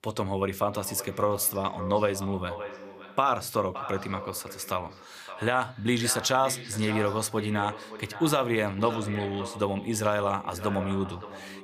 Potom hovorí fantastické prorodstva o novej zmluve, Pár sto rokov predtým, ako sa to stalo. Hľa, blíži sa čas, z výrok hospodina, keď uzavriem novú zmluvu s domom Izraela a s domom júdu.